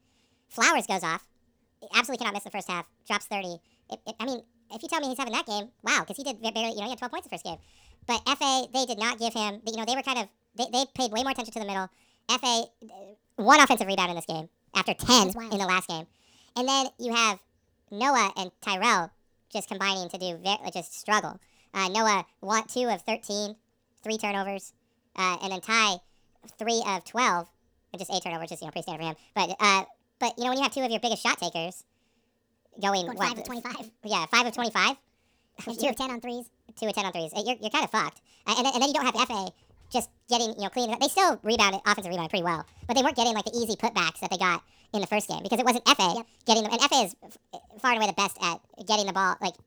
Flowers goes off. Absolutely cannot miss in the first half. Drops 30. It. it I mean, if you tell me he's having that game, wow, because he did barely, you know, he had 12 points the first game. But FA, they did not give him, the, you know, they were kind of, they, they paid way more attention to the middle. FA, one offensive rebound in this game after 10 in the last game. And then you have Noah and Tyrell just combining to do very just struggle uh, Noah want two of 13 three turnovers uh, and then Ty three of 12 and just a turnover which is you know pretty standard for him but uh, but you know when you have two of your biggest shot takers, Going, going five what? of twenty-five. Yeah, five of twenty-five. And two you're, of ten on threes. Two of ten on threes. You're you're kind of fucked. Uh, and then and then you don't have yeah. Fa, just getting you know clean. They still rebounded, offensive rebounded pretty well, but they weren't getting like the easy putbacks that they got in the first game because it wasn't Fa yep. getting them. And Fa is f- far and away the best at getting the ball like